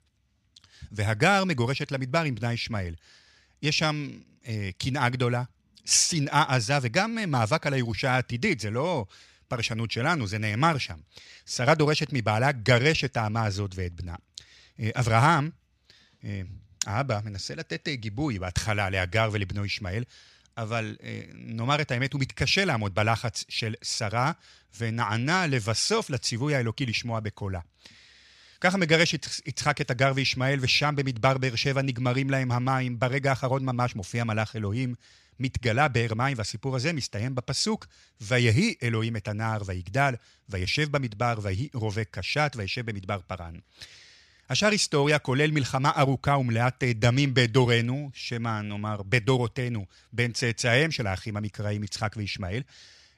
והגר מגורשת למדבר עם בני ישמעאל. יש שם קנאה גדולה, שנאה עזה, וגם אה, מאבק על הירושה העתידית, זה לא פרשנות שלנו, זה נאמר שם. שרה דורשת מבעלה, גרש את האמה הזאת ואת בנה. אה, אברהם, האבא, אה, מנסה לתת גיבוי בהתחלה להגר ולבנו ישמעאל. אבל נאמר את האמת, הוא מתקשה לעמוד בלחץ של שרה, ונענה לבסוף לציווי האלוקי לשמוע בקולה. ככה מגרש יצחק את הגר וישמעאל, ושם במדבר באר שבע נגמרים להם המים. ברגע האחרון ממש מופיע מלאך אלוהים, מתגלה באר מים, והסיפור הזה מסתיים בפסוק: ויהי אלוהים את הנער, ויגדל, וישב במדבר, ויהי רובה קשת, וישב במדבר פרן. השאר היסטוריה כולל מלחמה ארוכה ומלאת דמים בדורנו, שמע נאמר, בדורותינו, בין צאצאיהם של האחים המקראים, יצחק וישמעאל.